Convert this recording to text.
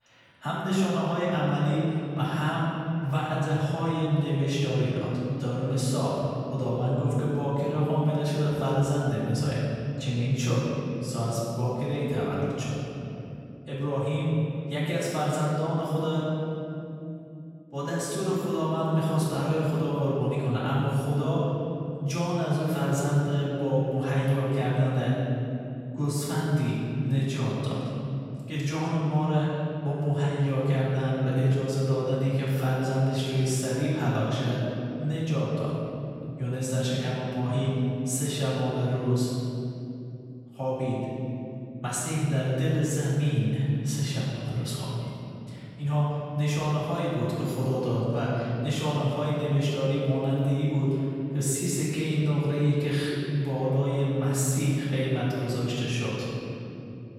هم نشانه های عملی و هم وعده های نوشتاری داد به طور مثال خداوند گفت که باکره حامله شده و فرزند مزایه چنین شد ایسا از باکره ای تولد شد ابراهیم یکی از فرزندان خدا با دستور خداوند میخواست برای خدا قربانی کنه اما خدا جان از او فرزند با محیا کردن گسفندی نجات داد که جان ماره با مهیا کردن و اجازه دادنی که فرزندش روی سریب شه نجات داد یونس در شکم ماهی سه شبانه روز خوابید، مسیح در دل زمین سه شبانه روز خوابید. اینها نشانه هایی بود که خدا داد و نشانه های نوشتاری مانند ای بود که سی سکه نقره ای که بالای مسیح قیمت گذاشته شد.